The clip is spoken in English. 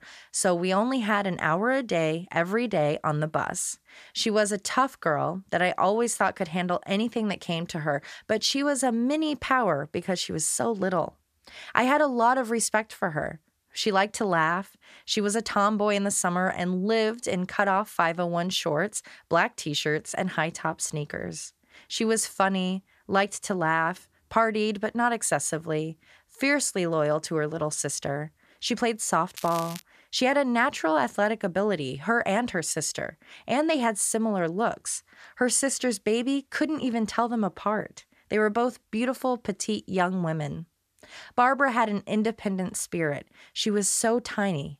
so we only had an hour a day every day on the bus. She was a tough girl that I always thought could handle anything that came to her, but she was a mini power because she was so little. I had a lot of respect for her. She liked to laugh. She was a tomboy in the summer and lived in cut off 501 shorts, black t shirts, and high top sneakers. She was funny, liked to laugh, partied, but not excessively, fiercely loyal to her little sister. She played softball. She had a natural athletic ability, her and her sister, and they had similar looks. Her sister's baby couldn't even tell them apart. They were both beautiful, petite young women. Barbara had an independent spirit. She was so tiny.